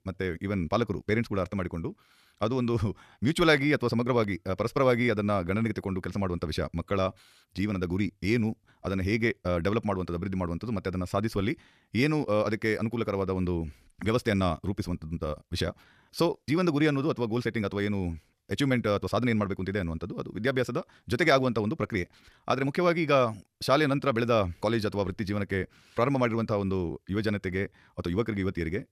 ಮತ್ತು ಈವನ್ ಪಾಲಕರು ಪೇರೆಂಟ್ಸ್ ಕೂಡ ಅರ್ಥ ಮಾಡಿಕೊಂಡು ಅದು ಒಂದು ಮ್ಯೂಚುವಲ್ ಆಗಿ ಅಥವಾ ಸಮಗ್ರವಾಗಿ ಪರಸ್ಪರವಾಗಿ ಅದನ್ನು ಗಣನೆಗೆ ತಗೊಂಡು ಕೆಲಸ ಮಾಡುವಂಥ ವಿಷಯ ಮಕ್ಕಳ ಜೀವನದ ಗುರಿ ಏನು ಅದನ್ನು ಹೇಗೆ ಡೆವಲಪ್ ಮಾಡುವಂಥದ್ದು ಅಭಿವೃದ್ಧಿ ಮಾಡುವಂಥದ್ದು ಮತ್ತು ಅದನ್ನು ಸಾಧಿಸುವಲ್ಲಿ ಏನು ಅದಕ್ಕೆ ಅನುಕೂಲಕರವಾದ ಒಂದು ವ್ಯವಸ್ಥೆಯನ್ನು ರೂಪಿಸುವಂಥದ್ದಂಥ ವಿಷಯ ಸೊ ಜೀವನದ ಗುರಿ ಅನ್ನೋದು ಅಥವಾ ಗೋಲ್ ಸೆಟ್ಟಿಂಗ್ ಅಥವಾ ಏನು ಅಚೀವ್ಮೆಂಟ್ ಅಥವಾ ಸಾಧನೆ ಏನು ಮಾಡಬೇಕು ಅಂತಿದೆ ಅನ್ನುವಂಥದ್ದು ಅದು ವಿದ್ಯಾಭ್ಯಾಸದ ಜೊತೆಗೆ ಆಗುವಂಥ ಒಂದು ಪ್ರಕ್ರಿಯೆ ಆದರೆ ಮುಖ್ಯವಾಗಿ ಈಗ ಶಾಲೆಯ ನಂತರ ಬೆಳೆದ ಕಾಲೇಜ್ ಅಥವಾ ವೃತ್ತಿ ಜೀವನಕ್ಕೆ ಪ್ರಾರಂಭ ಮಾಡಿರುವಂಥ ಒಂದು ಯುವಜನತೆಗೆ ಅಥವಾ ಯುವಕರಿಗೆ ಯುವತಿಯರಿಗೆ